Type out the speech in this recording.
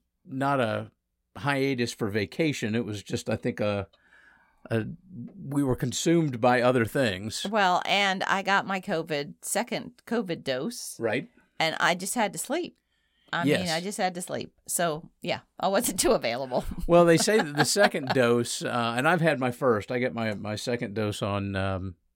not a hiatus for vacation. It was just, I think, a, a we were consumed by other things. Well, and I got my COVID second COVID dose. Right, and I just had to sleep. I yes. mean, I just had to sleep, so yeah, I wasn't too available. Well, they say that the second dose, uh, and I've had my first. I get my, my second dose on um,